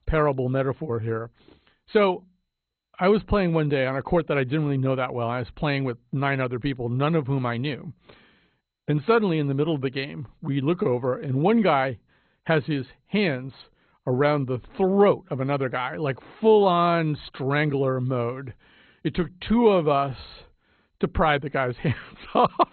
parable metaphor here. So, I was playing one day on a court that I didn't really know that well. I was playing with nine other people none of whom I knew. And suddenly in the middle of the game, we look over and one guy has his hands around the throat of another guy, like full-on strangler mode. It took two of us to pry the guy's hands